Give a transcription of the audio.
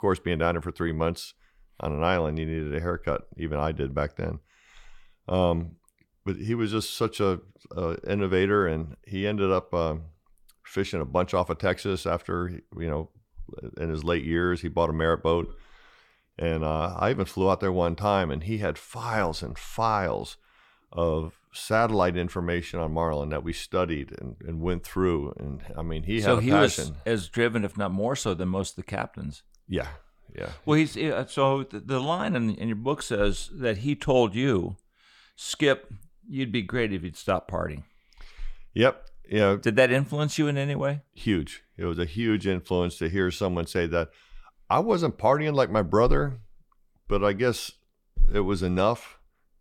course, being down there for three months on an island. You needed a haircut, even I did back then. Um, But he was just such a, a innovator, and he ended up uh, fishing a bunch off of Texas after you know in his late years he bought a merit boat and uh, i even flew out there one time and he had files and files of satellite information on marlin that we studied and, and went through and i mean he so had a he passion. was as driven if not more so than most of the captains yeah yeah well he's so the line in your book says that he told you skip you'd be great if you'd stop partying yep you know, did that influence you in any way huge it was a huge influence to hear someone say that i wasn't partying like my brother but i guess it was enough